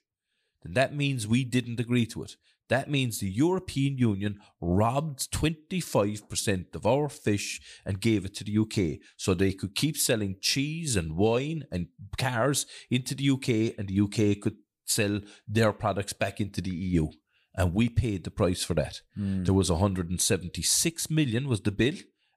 then that means we didn't agree to it that means the european union robbed 25% of our fish and gave it to the uk so they could keep selling cheese and wine and cars into the uk and the uk could sell their products back into the eu. and we paid the price for that. Mm. there was 176 million was the bill